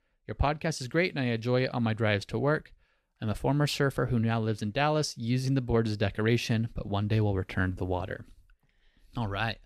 Your podcast is great, and I enjoy it on my drives to work. I'm a former surfer who now lives in Dallas, using the board as a decoration, but one day will return to the water. All right,